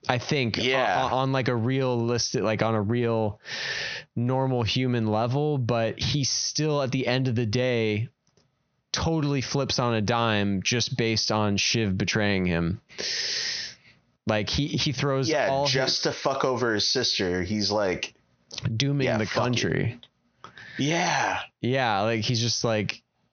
I think yeah. on, on like a real list, like on a real normal human level, but he's still at the end of the day, totally flips on a dime just based on Shiv betraying him. Like he, he throws yeah, all just his, to fuck over his sister. He's like dooming yeah, the country. You. Yeah. Yeah. Like he's just like,